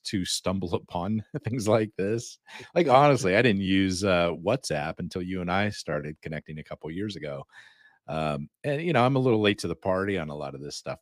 to stumble upon things like this like honestly i didn't use uh, whatsapp until you and i started connecting a couple years ago um, and you know i'm a little late to the party on a lot of this stuff